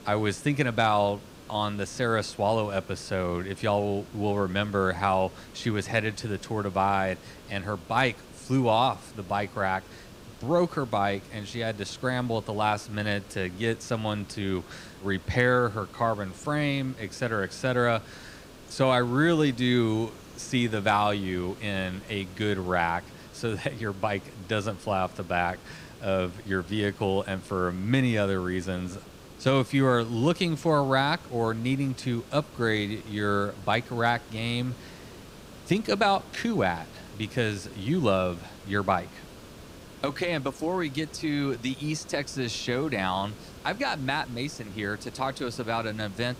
I was thinking about. On the Sarah Swallow episode, if y'all will remember how she was headed to the tour divide and her bike flew off the bike rack, broke her bike, and she had to scramble at the last minute to get someone to repair her carbon frame, et cetera, et cetera. So I really do see the value in a good rack so that your bike doesn't fly off the back of your vehicle and for many other reasons. So, if you are looking for a rack or needing to upgrade your bike rack game, think about KUAT because you love your bike. Okay. And before we get to the East Texas Showdown, I've got Matt Mason here to talk to us about an